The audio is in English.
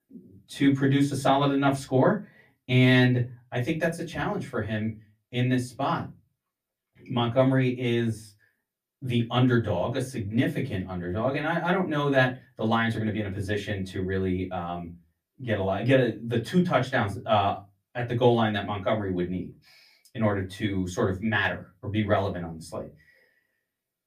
to produce a solid enough score. And I think that's a challenge for him in this spot. Montgomery is. The underdog, a significant underdog, and I, I don't know that the Lions are going to be in a position to really um, get a lot get a, the two touchdowns uh, at the goal line that Montgomery would need in order to sort of matter or be relevant on the slate.